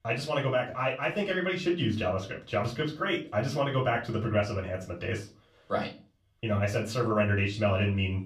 I just want to go back. I I think everybody should use JavaScript. JavaScript's great. I just want to go back to the progressive enhancement days. Right. You know, I said server-rendered HTML. I didn't mean